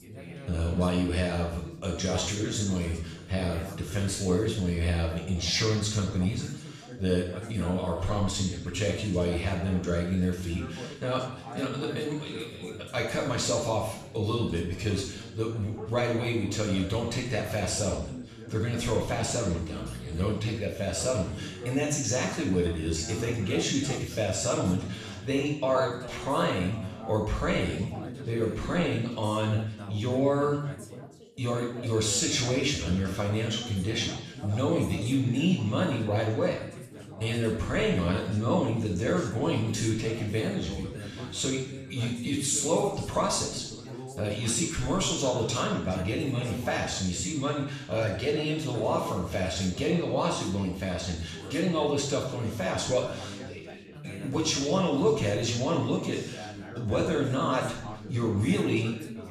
uh, while you have adjusters and you have defense lawyers and when you have insurance companies that you know are promising to protect you while you have them dragging their feet now you know and I cut myself off a little bit because the, right away we tell you don't take that fast settlement they're going to throw a fast settlement down on you and don't take that fast settlement and that's exactly what it is if they can get you to take a fast settlement they are prying or praying they are praying on your your, your situation on your financial condition knowing that you need money right away and they're preying on it knowing that they're going to take advantage of you so you, you, you slow up the process uh, you see commercials all the time about getting money fast and you see money uh, getting into the law firm fast and getting the lawsuit going fast and getting all this stuff going fast well what you want to look at is you want to look at whether or not you're really